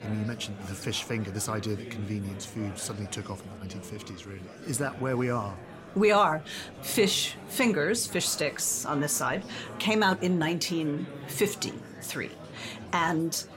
I mean, you mentioned the fish finger, this idea that convenience food suddenly took off in the 1950s, really. Is that where we are? We are. Fish fingers, fish sticks on this side, came out in 1953. And